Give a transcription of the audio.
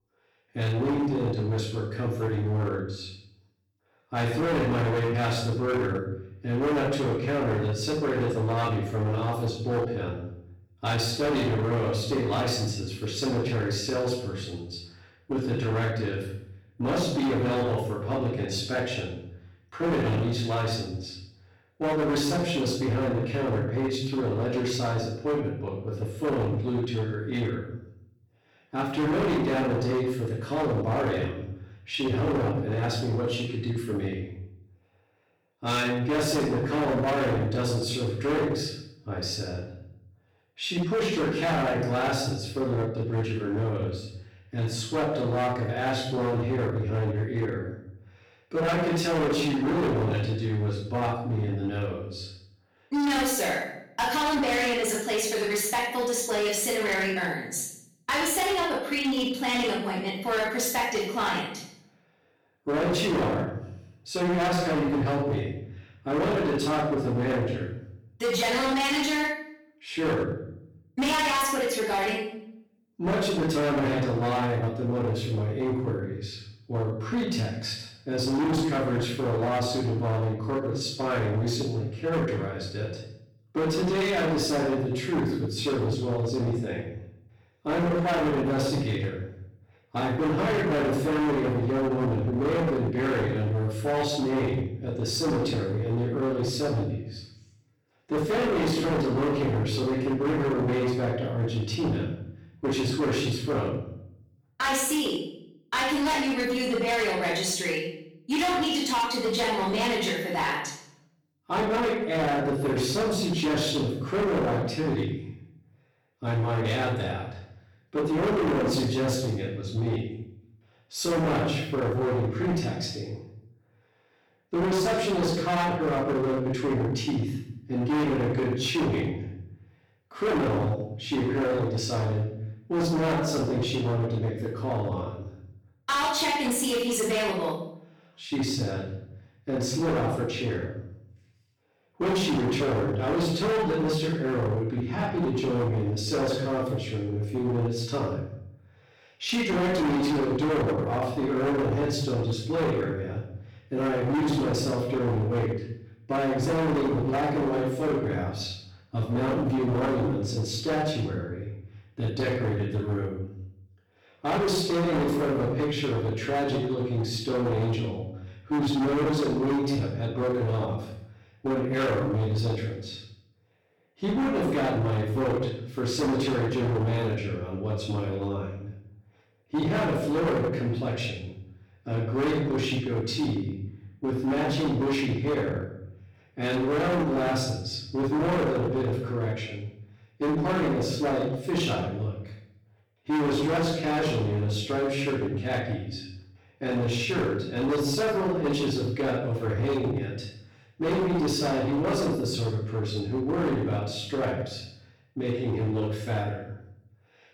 and leaned in to whisper comforting words. I threaded my way past the birder and went up to a counter that separated the lobby from an office bullpen. I studied a row of state licenses for cemetery salespersons with the directive, must be available for public inspection, printed on each license, while the receptionist behind the counter paged through a ledger size appointment book with a phone glued to her ear. After noting down a date for the columbarium, she hung up and asked me what she could do for me. I'm guessing the columbarium doesn't serve drinks, I said. She pushed her cat-eye glasses further up the bridge of her nose and swept a lock of ash-blonde hair behind her ear. But I could tell what she really wanted to do was bop me in the nose. No, sir. A columbarium is a place for the respectful display of cinerary urns. I was setting up a pre-need planning appointment for a prospective client. Right you are. So you asked how you could help me. I wanted to talk with a manager. The general manager? Sure. May I ask what it's regarding? Much of the time I had to lie about the motives for my inquiries, or pretext, as the news coverage for a lawsuit involving corporate spying recently characterized it. But today I decided the truth would serve as well as anything. I'm a private investigator. I've been hired by the family of a young woman who may have been buried under a false name at the cemetery in the early 70s. The family is trying to locate her so they can bring her remains back to Argentina, which is where she's from. I see. I can let you review the burial registry. You don't need to talk to the general manager for that. I might add that there's some suggestion of criminal activity. I might add that, but the only one suggesting it was me. So much for avoiding pretexting. The receptionist caught her upper lip between her teeth. And gave it a good chewing. Criminal, she apparently decided, was not something she wanted to make the call on. I'll check and see if he's available, she said, and slid off her chair. When she returned, I was told that Mr. Arrow would be happy to join me in the sales conference room in a few minutes' time. She directed me to a door off the urn and headstone display area, and I amused myself during the wait. By examining the black and white photographs of Mountain View monuments and statuary that decorated the room. I was standing in front of a picture of a tragic looking stone angel whose nose and wingtip had broken off when Arrow made his entrance. He wouldn't have gotten my vote for cemetery general manager on What's My Line. He had a florid complexion, a great bushy goatee with matching bushy hair and round glasses with more than a bit of correction imparting a slight fish-eye look he was dressed casually in a striped shirt and khakis and the shirt and the several inches of gut overhanging it made me decide he wasn't the sort of person who worried about stripes making him look fatter